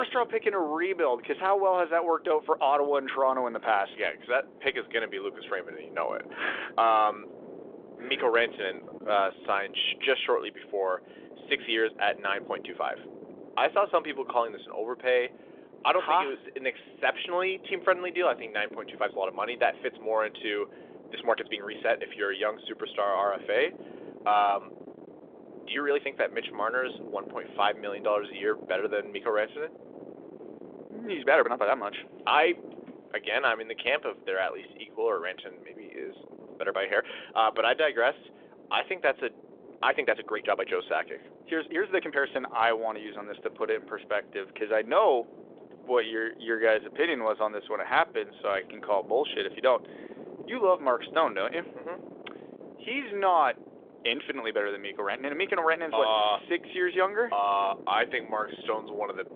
First round pick in a rebuild. Because how well has that worked out for Ottawa and Toronto in the past? Yeah, because that pick is going to be Lucas Raymond, and you know it. um, Miko Rantanen uh, signed sh- just shortly before six years at nine point two five. I saw some people calling this an overpay. I don't huh. think it was an exceptionally team-friendly deal. I think nine point two five is a lot of money. That fits more into this market's being reset. If you're a young superstar RFA, um, do you really think that Mitch Marner's one point five million dollars a year better than Miko Rantanen? He's better, but not by that much. I again, I'm in the camp of they're at least equal, or Rantanen maybe is better by hair. Uh, but I digress. I think that's a I think that's a great job by Joe Sakic. Here's here's the comparison I want to use on this to put it in perspective because I know what your your guys' opinion was on this when it happened. So I can call bullshit if you don't. You love Mark Stone, don't you? Mm-hmm. He's not infinitely better than Miko Rantanen. And Miko Rantanen what uh, six years younger. Uh, I think Mark Stone's one of the